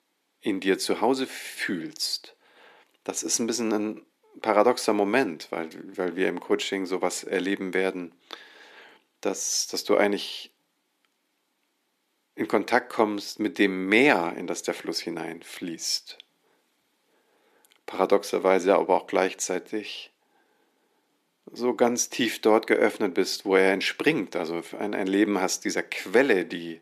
in dir zu Hause fühlst. Das ist ein bisschen ein Paradoxer Moment, weil, weil wir im Coaching sowas erleben werden, dass, dass du eigentlich in Kontakt kommst mit dem Meer, in das der Fluss hineinfließt. Paradoxerweise aber auch gleichzeitig so ganz tief dort geöffnet bist, wo er entspringt. Also ein Leben hast dieser Quelle, die